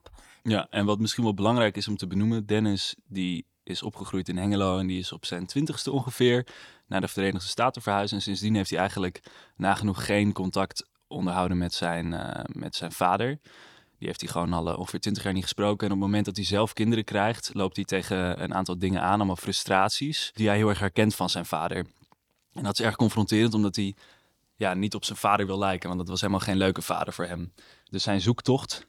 Ja, en wat misschien wel belangrijk is om te benoemen: Dennis, die is opgegroeid in Hengelo en die is op zijn twintigste ongeveer. Naar de Verenigde Staten verhuisd. En sindsdien heeft hij eigenlijk nagenoeg geen contact onderhouden met zijn, uh, met zijn vader. Die heeft hij gewoon al ongeveer twintig jaar niet gesproken. En op het moment dat hij zelf kinderen krijgt, loopt hij tegen een aantal dingen aan. Allemaal frustraties. Die hij heel erg herkent van zijn vader. En dat is erg confronterend. Omdat hij ja, niet op zijn vader wil lijken. Want dat was helemaal geen leuke vader voor hem. Dus zijn zoektocht